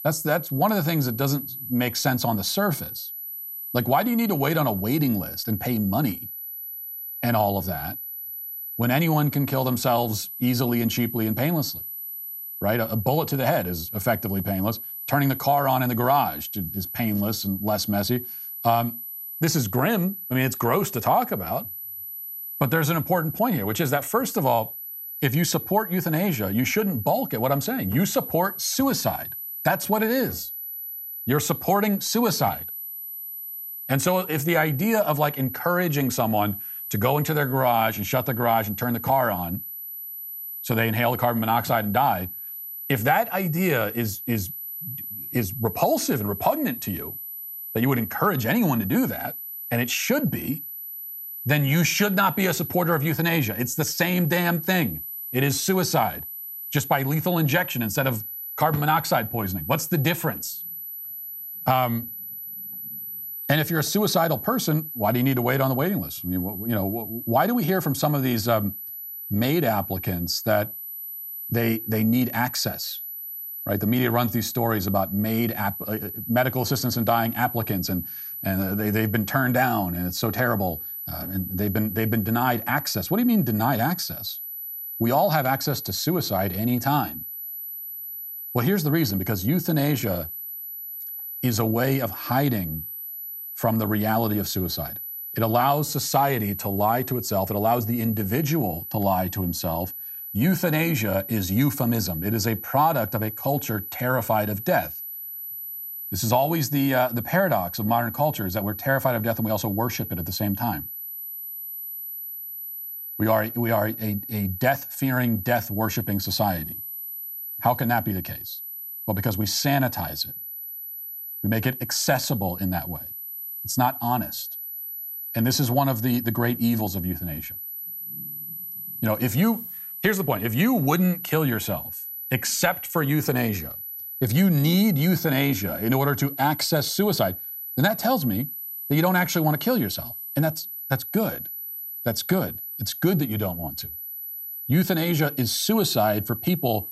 That's that's one of the things that doesn't make sense on the surface. Like, why do you need to wait on a waiting list and pay money and all of that when anyone can kill themselves easily and cheaply and painlessly? Right, a, a bullet to the head is effectively painless. Turning the car on in the garage to, is painless and less messy. Um, this is grim. I mean, it's gross to talk about, but there's an important point here, which is that first of all. If you support euthanasia, you shouldn't balk at what I'm saying. You support suicide. That's what it is. You're supporting suicide. And so if the idea of like encouraging someone to go into their garage and shut the garage and turn the car on so they inhale the carbon monoxide and die, if that idea is is is repulsive and repugnant to you that you would encourage anyone to do that and it should be, then you should not be a supporter of euthanasia. It's the same damn thing it is suicide, just by lethal injection instead of carbon monoxide poisoning. what's the difference? Um, and if you're a suicidal person, why do you need to wait on the waiting list? I mean, you know, why do we hear from some of these um, made applicants that they, they need access? right? the media runs these stories about made ap- medical assistance and dying applicants, and, and they, they've been turned down, and it's so terrible. Uh, and they've been, they've been denied access. what do you mean denied access? we all have access to suicide any time well here's the reason because euthanasia is a way of hiding from the reality of suicide it allows society to lie to itself it allows the individual to lie to himself euthanasia is euphemism it is a product of a culture terrified of death this is always the, uh, the paradox of modern culture is that we're terrified of death and we also worship it at the same time we are, we are a, a death-fearing, death-worshipping society. How can that be the case? Well, because we sanitize it. We make it accessible in that way. It's not honest. And this is one of the, the great evils of euthanasia. You know, if you, here's the point, if you wouldn't kill yourself, except for euthanasia, if you need euthanasia in order to access suicide, then that tells me that you don't actually want to kill yourself. And that's, that's good. That's good it's good that you don't want to euthanasia is suicide for people